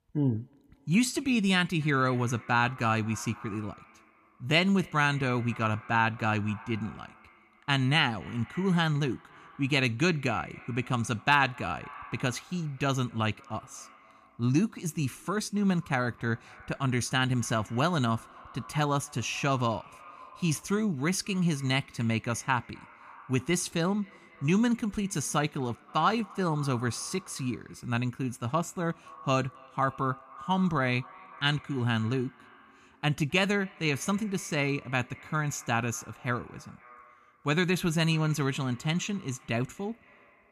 used to be the anti-hero was a bad guy we secretly liked. Then with Brando we got a bad guy we didn't like. And now in Cool Hand Luke we get a good guy who becomes a bad guy because he doesn't like us. Luke is the first Newman character to understand himself well enough to tell us to shove off. He's through risking his neck to make us happy. With this film, Newman completes a cycle of five films over six years, and that includes The Hustler, HUD, Harper, Hombre, and Cool Hand Luke. And together, they have something to say about the current status of heroism. Whether this was anyone's original intention is doubtful.